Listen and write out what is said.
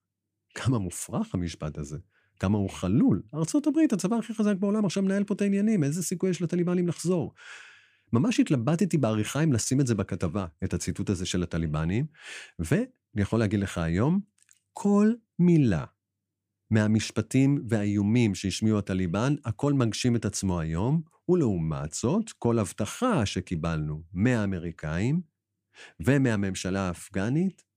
כמה מופרך המשפט הזה, כמה הוא חלול. ארה״ב, הצבא הכי חזק בעולם, עכשיו מנהל פה את העניינים, איזה סיכוי יש לטליבאנים לחזור? ממש התלבטתי בעריכה אם לשים את זה בכתבה, את הציטוט הזה של הטליבאנים, ואני יכול להגיד לך היום, כל מילה. מהמשפטים והאיומים שהשמיעו הטליבן, הכל מגשים את עצמו היום, ולעומת זאת, כל הבטחה שקיבלנו מהאמריקאים ומהממשלה האפגנית,